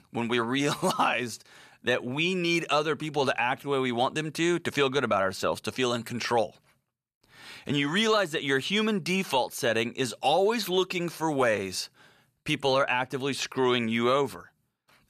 when we realize that we need other people to act the way we want them to, to feel good about ourselves, to feel in control. And you realize that your human default setting is always looking for ways people are actively screwing you over.